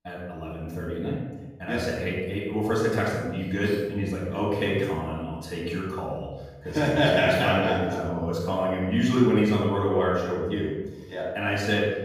at 11 at night and yep. i said hey, hey well first i texted him you good and he's like yep. okay con i'll take your call because he always makes fun of me because i'm always calling him usually when he's on the RotoWire show with you yeah and i said